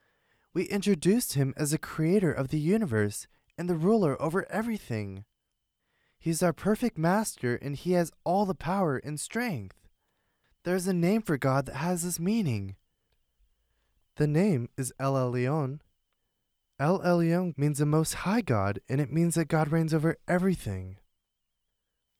We introduced him as the creator of the universe and the ruler over everything. He is our perfect master and he has all the power and strength. There is a name for God that has this meaning. The name is El Elyon. El Elyon means the most high God and it means that God reigns over everything.